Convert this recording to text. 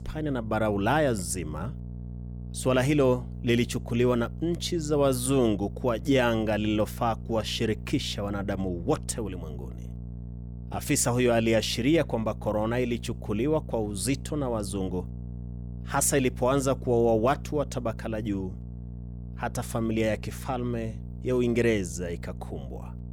na bara ulaya nzima suala hilo lilichukuliwa na nchi za wazungu kwa janga lililofaa kuwashirikisha wanadamu wote ulimwenguni afisa huyo aliashiria kwamba korona ilichukuliwa kwa uzito na wazungu hasa ilipoanza kuwaua watu wa tabaka la juu hata familia ya kifalme ya uingereza ikakumbwa